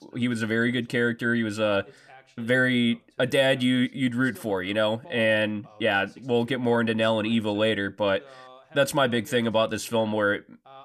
he was a very good character. He was a very a dad you you'd root for you know and yeah we'll get more into Nell and Eva later but that's my big thing about this film where